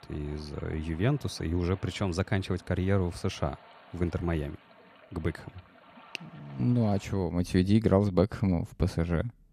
из Ювентуса и уже причем заканчивать карьеру в США, в Интер-Майами, к Бэкхэму. Ну а чего, Матьюди играл с Бэкхэмом в ПСЖ.